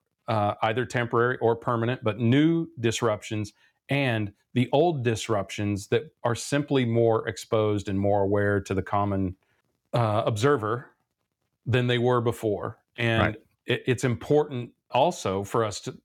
uh, either temporary or permanent, but new disruptions and the old disruptions that are simply more exposed and more aware to the common uh, observer than they were before. And right. it, it's important also for us to n-